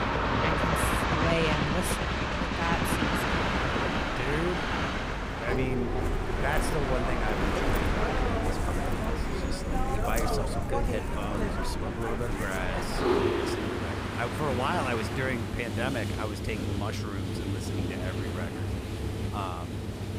and can lay and listen like that seems cool. Dude, I mean. That's the one thing I've enjoyed about doing this podcast is just like you buy yourself some good headphones, you smoke a little bit of grass, and you listen to the record. I, for a while, I was during pandemic, I was taking mushrooms and listening to every record. Um,